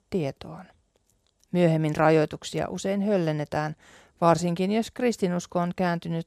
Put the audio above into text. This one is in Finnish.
tietoon. Myöhemmin rajoituksia usein höllennetään, varsinkin jos kristinuskoon